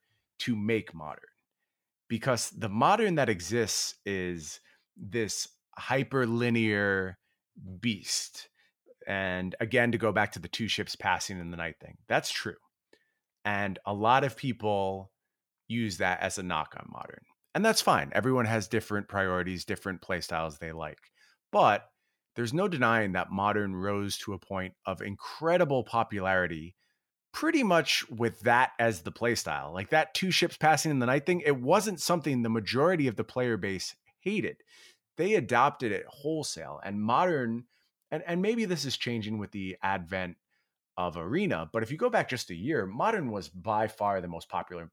to make modern. Because the modern that exists is this hyperlinear beast. And again, to go back to the two ships passing in the night thing, that's true. And a lot of people use that as a knock on Modern. And that's fine. Everyone has different priorities, different playstyles they like. But there's no denying that Modern rose to a point of incredible popularity. Pretty much with that as the playstyle, like that two ships passing in the night thing, it wasn't something the majority of the player base hated. They adopted it wholesale and modern, and, and maybe this is changing with the advent of Arena, but if you go back just a year, modern was by far the most popular